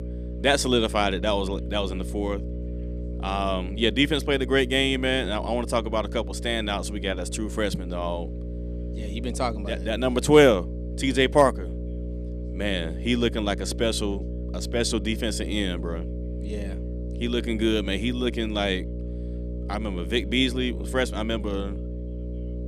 that solidified it. That was that was in the fourth. Um, yeah, defense played a great game, man. And I, I want to talk about a couple standouts we got as true freshmen, dog. Yeah, you've been talking about that. It. That number twelve, TJ Parker. Man, he looking like a special, a special defensive end, bro. Yeah. He looking good, man. He looking like i remember vic beasley was a freshman i remember